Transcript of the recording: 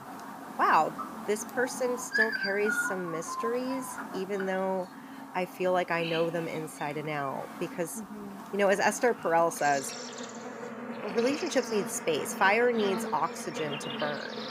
wow, this person still carries some mysteries, even though I feel like I know them inside and out. because mm-hmm. you know, as Esther Perel says, Relationships need space. Fire needs oxygen to burn.